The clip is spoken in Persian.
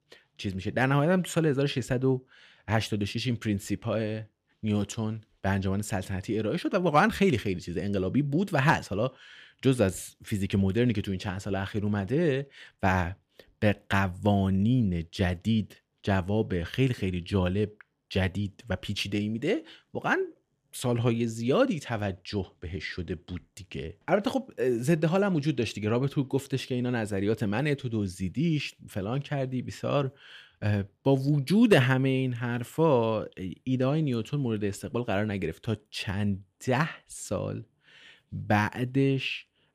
چیز میشه در نهایت هم تو سال 1686 این پرینسیپ های نیوتون به انجمن سلطنتی ارائه شد و واقعا خیلی خیلی چیز انقلابی بود و هست حالا جز از فیزیک مدرنی که تو این چند سال اخیر اومده و به قوانین جدید جواب خیلی خیلی جالب جدید و پیچیده ای میده واقعا سالهای زیادی توجه بهش شده بود دیگه البته خب زده حال هم وجود داشت دیگه رابطو گفتش که اینا نظریات منه تو دزدیدیش فلان کردی بسیار با وجود همه این حرفا ایده های نیوتون مورد استقبال قرار نگرفت تا چند ده سال بعدش